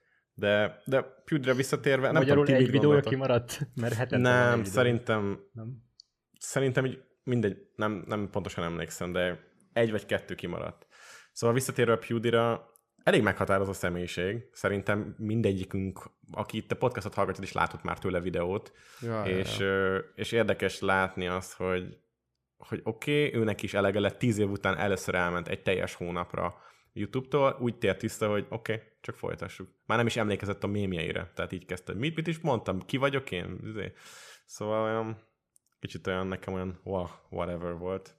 De, de Pewdira visszatérve... Magyarul nem, Magyarul egy gondoltok. videója kimaradt? Mert nem, egy videó. szerintem, nem, szerintem... Szerintem mindegy, nem, nem pontosan emlékszem, de egy vagy kettő kimaradt. Szóval visszatérve a Pewdira, elég meghatározó személyiség. Szerintem mindegyikünk, aki itt a podcastot hallgatod is látott már tőle videót. És, és érdekes látni azt, hogy hogy oké, okay, őnek is elege lett, tíz év után először elment egy teljes hónapra YouTube-tól, úgy tért vissza, hogy oké, okay, csak folytassuk. Már nem is emlékezett a mémjeire, tehát így kezdte, mit, mit is mondtam, ki vagyok én? Szóval olyan, kicsit olyan nekem olyan Wah, whatever volt.